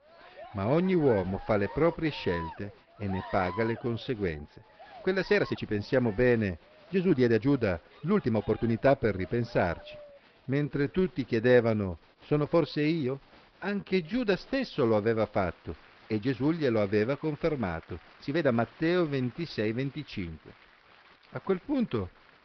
Ma ogni uomo fa le proprie scelte e ne paga le conseguenze. Quella sera, se ci pensiamo bene, Gesù diede a Giuda l'ultima opportunità per ripensarci. Mentre tutti chiedevano, sono forse io? Anche Giuda stesso lo aveva fatto. E Gesù glielo aveva confermato. Si veda Matteo 26, 25. A quel punto